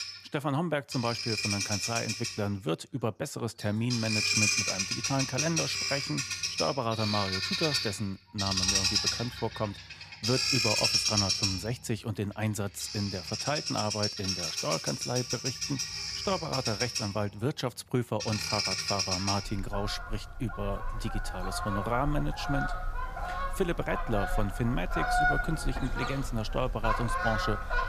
Stefan Homberg zum Beispiel von den Kanzleientwicklern wird über besseres Terminmanagement mit einem digitalen Kalender sprechen. Steuerberater Mario Tutas, dessen Name mir irgendwie bekannt vorkommt, wird über Office 365 und den Einsatz in der verteilten Arbeit in der Steuerkanzlei berichten. Steuerberater, Rechtsanwalt, Wirtschaftsprüfer und Fahrradfahrer Martin Grau spricht über digitales Honorarmanagement. Philipp Rettler von Finmatics über künstliche Intelligenz in der Steuerberatungsbranche,